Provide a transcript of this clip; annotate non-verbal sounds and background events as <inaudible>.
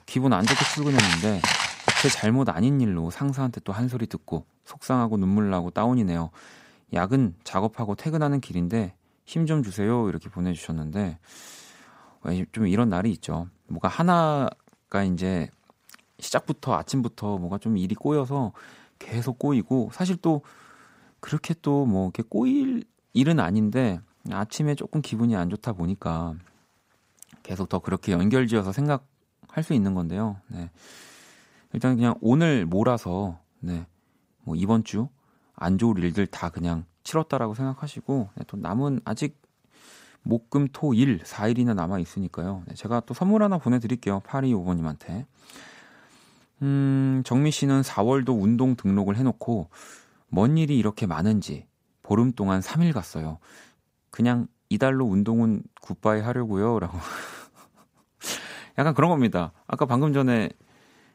기분 안 좋게 출근했는데 제 잘못 아닌 일로 상사한테 또한 소리 듣고 속상하고 눈물나고 다운이네요. 야근 작업하고 퇴근하는 길인데 힘좀 주세요. 이렇게 보내주셨는데 좀 이런 날이 있죠. 뭐가 하나가 이제 시작부터 아침부터 뭐가 좀 일이 꼬여서 계속 꼬이고 사실 또 그렇게 또뭐 이렇게 꼬일 일은 아닌데 아침에 조금 기분이 안 좋다 보니까 계속 더 그렇게 연결지어서 생각할 수 있는 건데요. 네. 일단 그냥 오늘 몰아서 네. 뭐 이번 주안 좋을 일들 다 그냥 치렀다라고 생각하시고 네. 또 남은 아직 목, 금, 토, 일 4일이나 남아있으니까요. 네. 제가 또 선물 하나 보내드릴게요. 825번님한테 음, 정미씨는 4월도 운동 등록을 해놓고 뭔 일이 이렇게 많은지 보름 동안 3일 갔어요. 그냥 이달로 운동은 굿바이 하려고요 라고 <laughs> 약간 그런 겁니다 아까 방금 전에